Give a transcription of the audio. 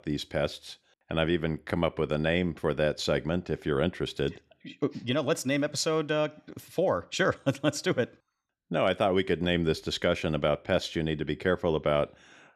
these pests and i've even come up with a name for that segment if you're interested you know let's name episode uh, four sure let's do it no i thought we could name this discussion about pests you need to be careful about